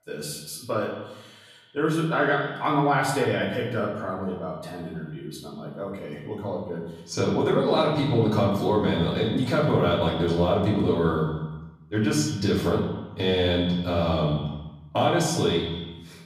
this but there was i got on the last day i picked up probably about 10 interviews and i'm like okay we'll call it good so well there were a lot of people in the con floor man and you kind of put it out like there's a lot of people that were they're just different and um, honestly